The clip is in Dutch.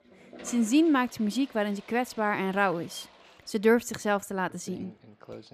Sindsdien maakt ze muziek waarin ze kwetsbaar en rauw is. Ze durft zichzelf te laten zien.